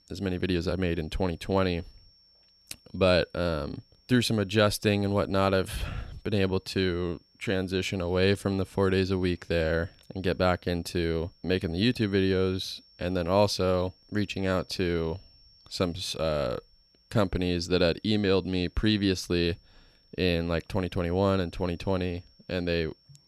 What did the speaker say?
as many videos I made in 2020. But um, through some adjusting and whatnot, I've been able to transition away from the four days a week there and get back into making the YouTube videos and then also reaching out to some. uh Companies that had emailed me previously in like 2021 and